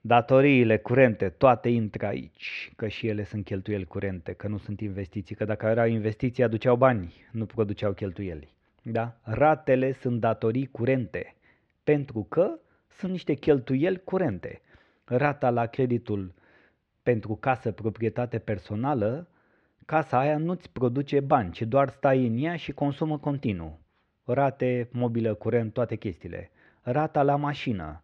datoriile curente, toate intră aici, că și ele sunt cheltuieli curente, că nu sunt investiții, că dacă erau investiții aduceau bani, nu produceau cheltuieli. Da? Ratele sunt datorii curente, pentru că sunt niște cheltuieli curente. Rata la creditul pentru casă, proprietate personală, casa aia nu-ți produce bani, ci doar stai în ea și consumă continuu. Rate, mobilă, curent, toate chestiile. Rata la mașină,